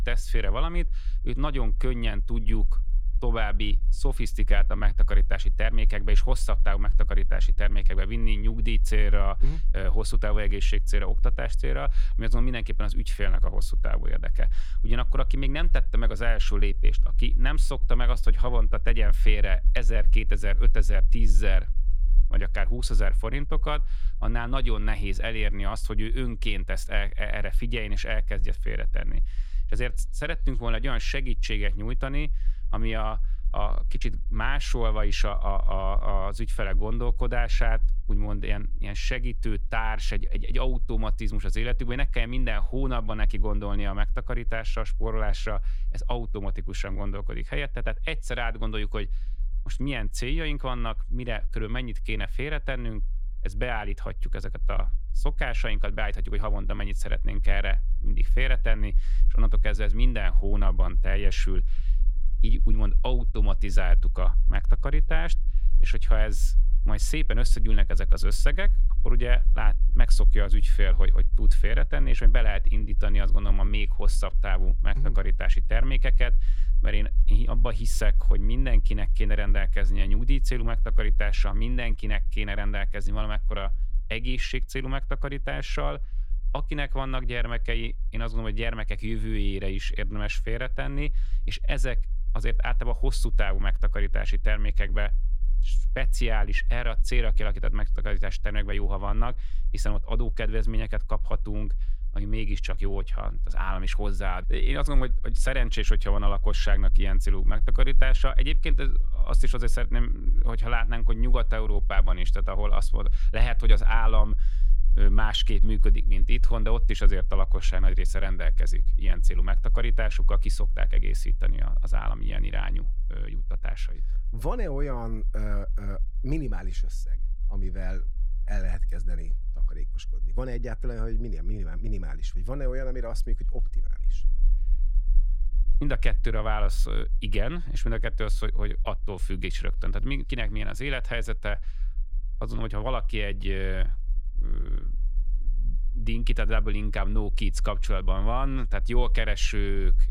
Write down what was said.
tesz félre valamit, őt nagyon könnyen tudjuk további szofisztikált a megtakarítási termékekbe, és hosszabb távú megtakarítási termékekbe vinni, nyugdíj célra, uh-huh. hosszú távú egészség célra, oktatás célra, ami azon mindenképpen az ügyfélnek a hosszú távú érdeke. Ugyanakkor, aki még nem tette meg az első lépést, aki nem szokta meg azt, hogy havonta tegyen félre 1000, 2000, 5000, 10000, vagy akár 20 forintokat, annál nagyon nehéz elérni azt, hogy ő önként ezt el, erre figyeljen és elkezdje félretenni. És ezért szerettünk volna egy olyan segítséget nyújtani, ami a, a kicsit másolva is a, a, a, az ügyfelek gondolkodását, úgymond ilyen, ilyen segítő, társ, egy, egy egy automatizmus az életükben, hogy ne kell minden hónapban neki gondolni a megtakarításra, a spórolásra, ez automatikusan gondolkodik helyette. Tehát egyszer átgondoljuk, hogy most milyen céljaink vannak, mire körül mennyit kéne félretennünk, ezt beállíthatjuk, ezeket a szokásainkat, beállíthatjuk, hogy havonta mennyit szeretnénk erre mindig félretenni, és onnantól kezdve ez minden hónapban teljesül. Így úgymond automatizáltuk a megtakarítást, és hogyha ez majd szépen összegyűlnek ezek az összegek, akkor ugye lát, megszokja az ügyfél, hogy, hogy tud félretenni, és hogy be lehet indítani, azt gondolom, a még hosszabb távú megtakarítási termékeket. Mert én, én abban hiszek, hogy mindenkinek kéne rendelkezni a nyugdíj célú megtakarítással, mindenkinek kéne rendelkezni valamekkora egészség célú megtakarítással. Akinek vannak gyermekei, én azt gondolom, hogy gyermekek jövőjére is érdemes félretenni, és ezek. Azért általában a hosszú távú megtakarítási termékekbe speciális erre a célra kialakított megtakarítási termékekben jó, ha vannak, hiszen ott adókedvezményeket kaphatunk, ami mégiscsak jó, hogyha az állam is hozzáad. Én azt gondolom, hogy, hogy szerencsés, hogyha van a lakosságnak ilyen célú megtakarítása. Egyébként ez azt is azért szeretném, hogyha látnánk, hogy Nyugat-Európában is, tehát ahol azt mondta, lehet, hogy az állam másképp működik, mint itthon, de ott is azért a lakosság nagy része rendelkezik ilyen célú megtakarításukkal, ki szokták egészíteni az állami ilyen irányú juttatásait. Van-e olyan ö, ö, minimális összeg, amivel el lehet kezdeni takarékoskodni? Van-e egyáltalán olyan, hogy minimális, vagy van-e olyan, amire azt mondjuk, hogy optimális? Mind a kettőre a válasz igen, és mind a kettő az, hogy attól függ is rögtön. Tehát kinek milyen az élethelyzete, azon, hogyha valaki egy dinki, tehát ebből inkább no kids kapcsolatban van, tehát jól keresők,